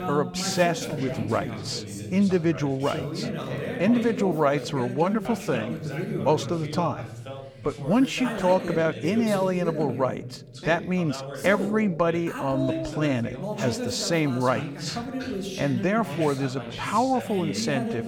are obsessed with rights, individual rights. Individual rights are a wonderful thing most of the time. But once you talk about inalienable rights that means everybody on the planet has the same rights and therefore there's a powerful